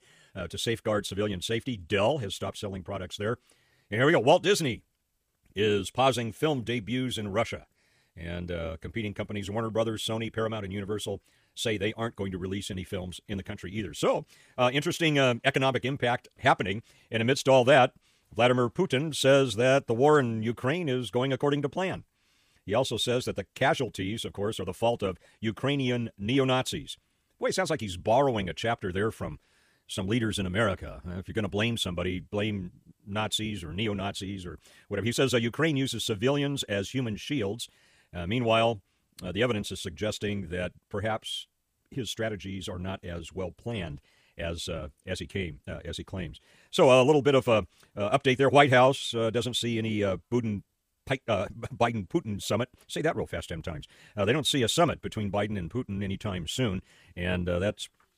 uh, to safeguard civilian safety. Dell has stopped selling products there. And here we go Walt Disney. Is pausing film debuts in Russia. And uh, competing companies, Warner Brothers, Sony, Paramount, and Universal, say they aren't going to release any films in the country either. So, uh, interesting uh, economic impact happening. And amidst all that, Vladimir Putin says that the war in Ukraine is going according to plan. He also says that the casualties, of course, are the fault of. Ukrainian neo Nazis. Boy, it sounds like he's borrowing a chapter there from some leaders in America. Uh, if you're going to blame somebody, blame Nazis or neo Nazis or whatever. He says uh, Ukraine uses civilians as human shields. Uh, meanwhile, uh, the evidence is suggesting that perhaps his strategies are not as well planned as. Uh, as he came, uh, as he claims, so a little bit of uh, uh, update there. White House uh, doesn't see any Biden, uh, Biden uh, Putin summit. Say that real fast ten times. Uh, they don't see a summit between Biden and Putin anytime soon, and uh, that's